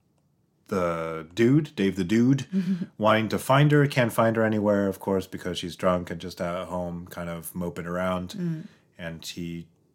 the dude, Dave the dude, mm-hmm. wanting to find her. Can't find her anywhere, of course, because she's drunk and just at home, kind of moping around. Mm. And he